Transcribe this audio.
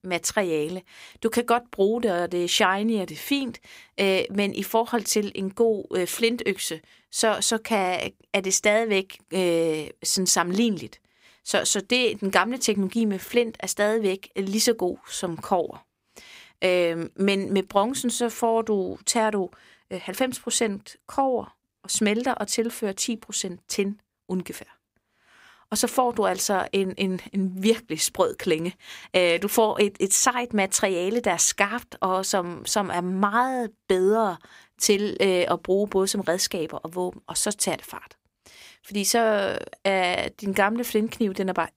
materiale. Du kan godt bruge det, og det er shiny, og det er fint, øh, men i forhold til en god øh, flintøkse, så, så kan, er det stadigvæk øh, sådan sammenligneligt. Så, så det, den gamle teknologi med flint er stadigvæk lige så god som kår. Øh, men med bronzen, så får du, tager du 90% kår og smelter og tilfører 10% tind ungefær. Og så får du altså en, en, en virkelig sprød klinge. Du får et, et sejt materiale, der er skarpt og som, som er meget bedre til at bruge både som redskaber og våben. Og så tager det fart. Fordi så er din gamle flintkniv, den er bare